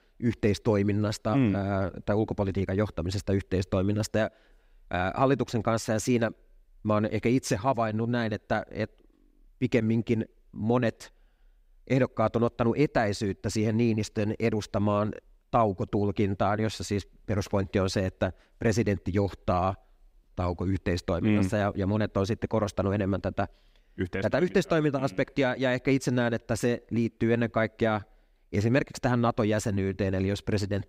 yhteistoiminnasta mm. ää, tai ulkopolitiikan johtamisesta yhteistoiminnasta. Ja, ää, hallituksen kanssa ja siinä mä olen ehkä itse havainnut näin, että et pikemminkin monet ehdokkaat on ottanut etäisyyttä siihen niinistön edustamaan taukotulkintaan, jossa siis peruspointti on se, että presidentti johtaa taukoyhteistoiminnassa yhteistoiminnassa mm. ja, ja monet on sitten korostanut enemmän tätä. Yhteistoiminta. Tätä yhteistoiminta-aspektia ja ehkä itse näen, että se liittyy ennen kaikkea esimerkiksi tähän Nato-jäsenyyteen, eli jos